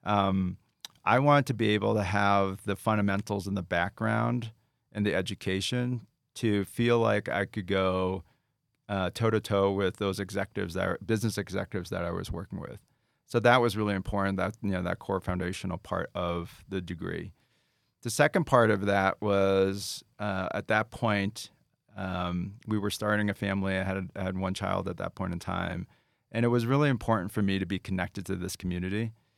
Um, i wanted to be able to have the fundamentals and the background and the education to feel like i could go uh, toe-to-toe with those executives that are, business executives that i was working with so that was really important that, you know, that core foundational part of the degree the second part of that was uh, at that point um, we were starting a family I had, I had one child at that point in time and it was really important for me to be connected to this community